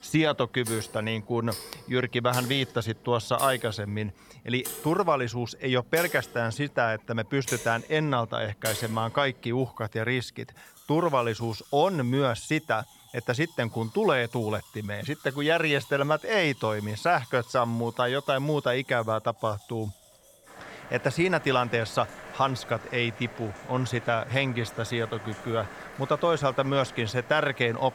sietokyvystä, niin kuin Jyrki vähän viittasi tuossa aikaisemmin. Eli turvallisuus ei ole pelkästään sitä, että me pystytään ennaltaehkäisemään kaikki uhkat ja riskit. Turvallisuus on myös sitä, että sitten kun tulee tuulettimeen, sitten kun järjestelmät ei toimi, sähköt sammuu tai jotain muuta ikävää tapahtuu, että siinä tilanteessa hanskat ei tipu on sitä henkistä sietokykyä, mutta toisaalta myöskin se tärkein